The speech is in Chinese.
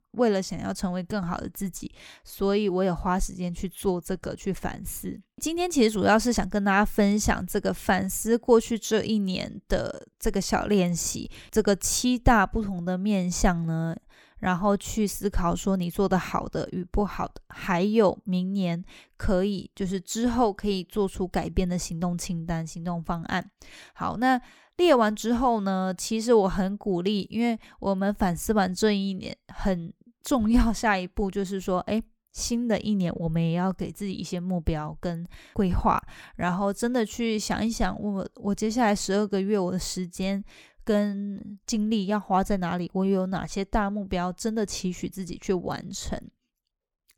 。为了想要成为更好的自己，所以我也花时间去做这个去反思。今天其实主要是想跟大家分享这个反思过去这一年的这个小练习，这个七大不同的面相呢。然后去思考说你做的好的与不好的，还有明年可以就是之后可以做出改变的行动清单、行动方案。好，那列完之后呢，其实我很鼓励，因为我们反思完这一年很重要，下一步就是说，哎，新的一年我们也要给自己一些目标跟规划，然后真的去想一想，我我接下来十二个月我的时间。跟精力要花在哪里？我有哪些大目标真的期许自己去完成